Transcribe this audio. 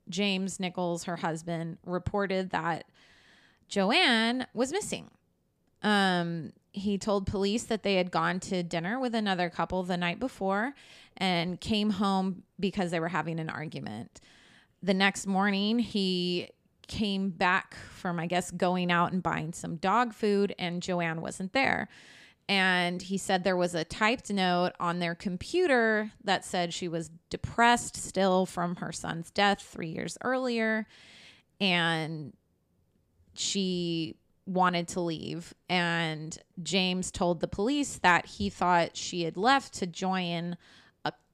James Nichols, her husband, reported that. Joanne was missing. Um, he told police that they had gone to dinner with another couple the night before and came home because they were having an argument. The next morning, he came back from, I guess, going out and buying some dog food, and Joanne wasn't there. And he said there was a typed note on their computer that said she was depressed still from her son's death three years earlier. And she wanted to leave, and James told the police that he thought she had left to join a